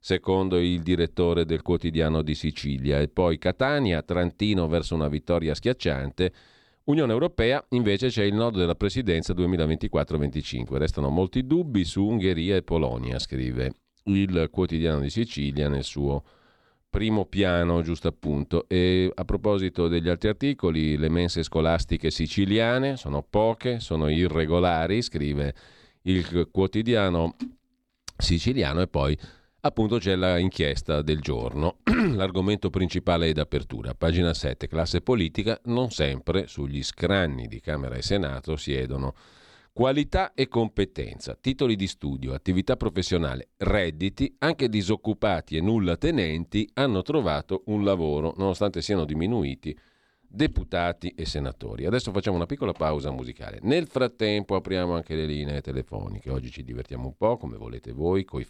secondo il direttore del Quotidiano di Sicilia. E poi Catania, Trantino verso una vittoria schiacciante. Unione Europea, invece c'è il nodo della presidenza 2024-25, restano molti dubbi su Ungheria e Polonia, scrive il quotidiano di Sicilia nel suo primo piano, giusto appunto. E a proposito degli altri articoli, le mense scolastiche siciliane sono poche, sono irregolari, scrive il quotidiano siciliano e poi Appunto c'è la inchiesta del giorno. L'argomento principale è d'apertura. Pagina 7. Classe politica. Non sempre sugli scranni di Camera e Senato siedono qualità e competenza, titoli di studio, attività professionale, redditi, anche disoccupati e nulla tenenti hanno trovato un lavoro nonostante siano diminuiti deputati e senatori adesso facciamo una piccola pausa musicale nel frattempo apriamo anche le linee telefoniche oggi ci divertiamo un po' come volete voi con i